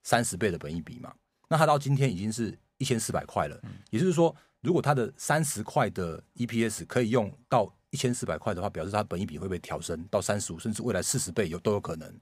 三十倍的本益比嘛。那他到今天已经是一千四百块了、嗯，也就是说如果他的三十块的 EPS 可以用到一千四百块的话，表示他本益比会被调升到三十五，甚至未来四十倍有都有可能